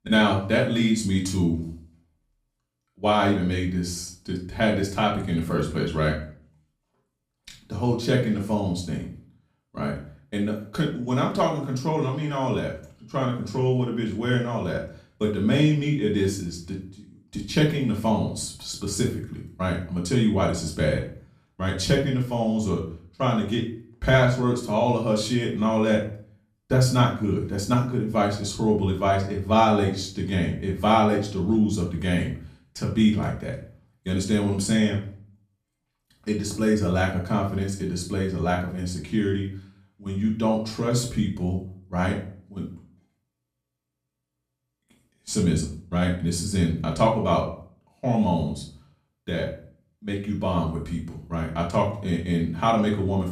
Now, that leads me to why I even made this to, had this topic in the first place, right? The whole checking the phones thing, right? And the, con- when I'm talking controlling, I mean all that, I'm trying to control what a bitch wearing and all that. But the main meat of this is the, the checking the phones specifically, right? I'm going to tell you why this is bad. Right? Checking the phones or trying to get passwords to all of her shit and all that, that's not good. That's not good advice. It's horrible advice. It violates the game. It violates the rules of the game to be like that. You understand what I'm saying? It displays a lack of confidence, it displays a lack of insecurity. When you don't trust people, right? When Simism, right, and this is in. I talk about hormones that make you bond with people. Right, I talk in, in How to Make a Woman